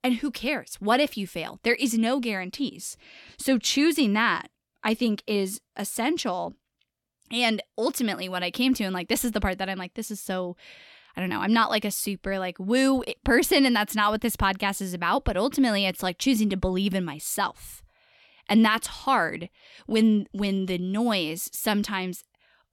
and who cares what if you fail there is no guarantees so choosing that i think is essential and ultimately what i came to and like this is the part that i'm like this is so i don't know i'm not like a super like woo person and that's not what this podcast is about but ultimately it's like choosing to believe in myself and that's hard when when the noise sometimes